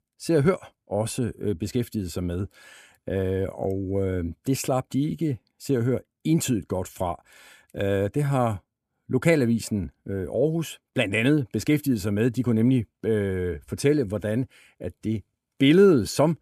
Ser og Hør også øh, beskæftiget sig med, Æh, og øh, det slap de ikke Ser og Hør entydigt godt fra. Æh, det har... Lokalavisen øh, Aarhus blandt andet beskæftigede sig med, de kunne nemlig øh, fortælle, hvordan at det billede, som